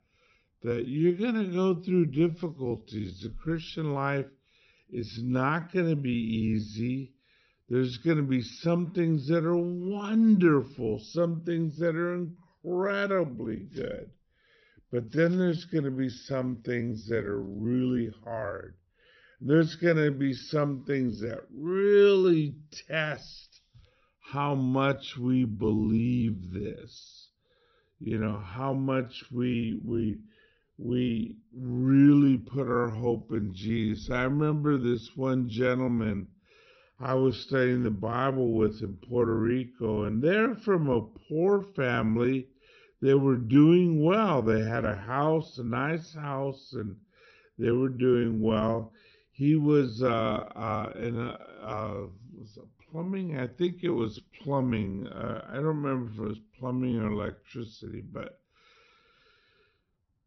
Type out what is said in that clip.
that you're going to go through difficulties the christian life is not going to be easy there's going to be some things that are wonderful some things that are incredibly good but then there's going to be some things that are really hard there's going to be some things that really test how much we believe this you know how much we, we we really put our hope in jesus i remember this one gentleman i was studying the bible with in puerto rico and they're from a poor family they were doing well they had a house a nice house and they were doing well he was uh, uh in a uh, was it plumbing i think it was plumbing uh, i don't remember if it was plumbing or electricity but